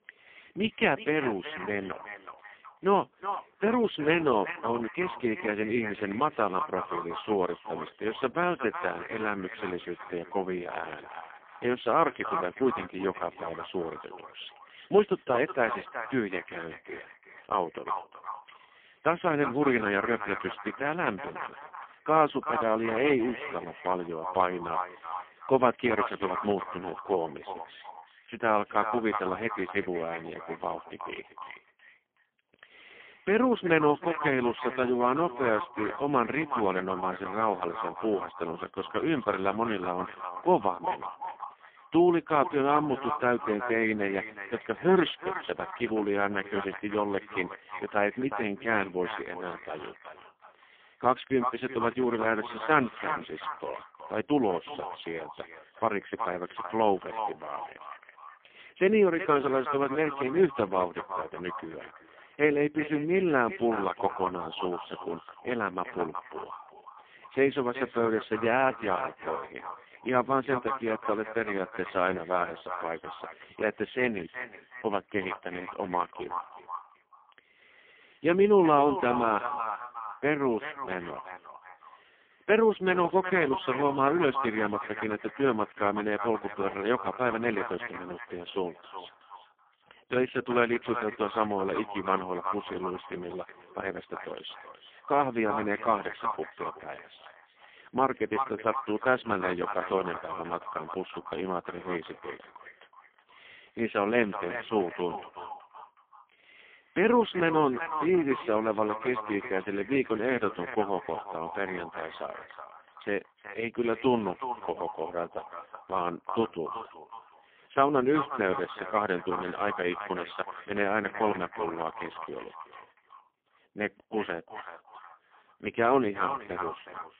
Mikä perusmeno, No, perusmeno on keski-ikäisen ihmisen matalan profiilin suorittamista, jossa vältetään elämyksellisyyttä ja kovia ääniä, ja jossa arki tulee kuitenkin joka päivä suoritetuksi. Muistuttaa etäisesti tyhjäkäyntiä autolla. Tasainen hurina ja röplötys pitää lämpimänä. Kaasupedaalia ei uskalla paljoa painaa. Kovat kierrokset ovat muuttuneet koomisiksi. Sitä alkaa kuvitella heti sivuääniä, kun vauhti kiihtyy. Perusmeno kokeilussa tajuaa nopeasti oman rituaalinomaisen rauhallisen puuhastelunsa, koska ympärillä monilla on kova meno. Tuulikaapi on ammuttu täyteen teinejä, jotka hörsköttävät kivuliaan näköisesti jollekin, jota et mitenkään voisi enää tajuta. Kaksikymppiset ovat juuri lähdössä San Franciscoon tai tulossa sieltä pariksi päiväksi Flow-festivaaleille. Seniori-kansalaiset ovat melkein yhtä vauhdikkaita nykyään. Heillä ei pysy millään pulla kokonaan suussa, kun elämä pulppuaa. Seisovassa pöydässä jäät jalkoihin, ihan vain sen takia, että olet periaatteessa aina väärässä paikassa ja että senit ovat kehittäneet omaa kivaa. Ja minulla on tämä perusmeno, Perusmeno kokeilussa huomaa ylöskirjaamattakin, että työmatkaa menee polkupyörällä joka päivä 14 minuuttia suuntaansa. Töissä tulee lipsuteltua samoilla ikivanhoilla kusiluistimilla päivästä toiseen. Kahvia menee kahdeksan kuppia päivässä. Marketista sattuu täsmälleen joka toinen päivä matkaan pussukka Imatra riisipiirakoit. Niissä on lempeä suutuntuma. Perusmenon piirissä olevalle keski-ikäiselle viikon ehdoton kohokohta on perjantai sauna. Se ei kyllä tunnu kohokohdalta, vaan tutulta. Saunan yhteydessä kahden tunnin aikaikkunassa menee aina kolme pulloa keskiolutta. Ne kusettavat, mikä on ihan perusjuttu.